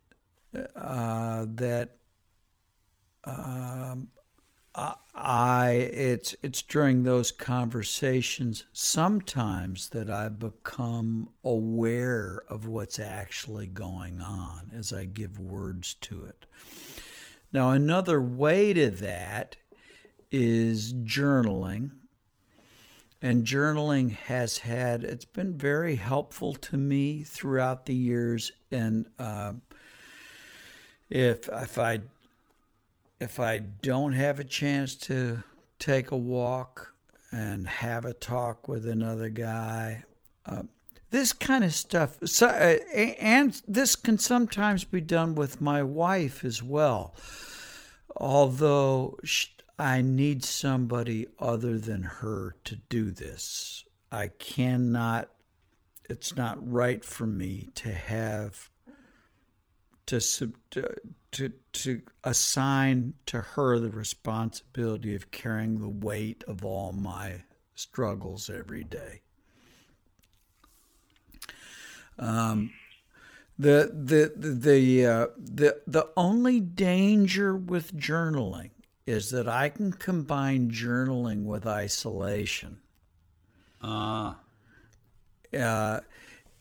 uh, that uh, i it's it 's during those conversations sometimes that I become aware of what's actually going on as I give words to it now another way to that is journaling and journaling has had it's been very helpful to me throughout the years and uh if if I if I don't have a chance to take a walk and have a talk with another guy, uh, this kind of stuff, so, and this can sometimes be done with my wife as well, although I need somebody other than her to do this. I cannot; it's not right for me to have to to, to assign to her the responsibility of carrying the weight of all my struggles every day. Um. The, the, the, uh, the, the only danger with journaling is that I can combine journaling with isolation uh. Uh,